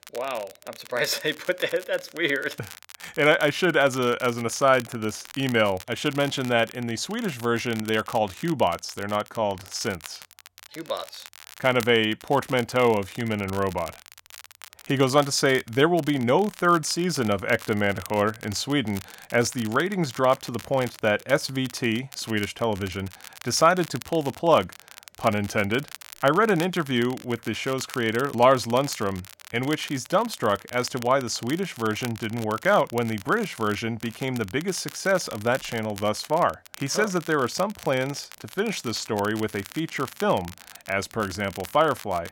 wow i'm surprised they put that that's weird and i, I should as, a, as an aside to this email i should mention that in the swedish version they are called hubots they're not called synths hubots. kind of a portmanteau of human and robot. He goes on to say there will be no third season of Ectomaniacor in Sweden as the ratings dropped to the point that SVT, Swedish Television, decided to pull the plug, pun intended. I read an interview with the show's creator, Lars Lundstrom, in which he's dumbstruck as to why the Swedish version didn't work out when the British version became the biggest success of that channel thus far. He says oh. that there are some plans to finish this story with a feature film. As per example, Firefly,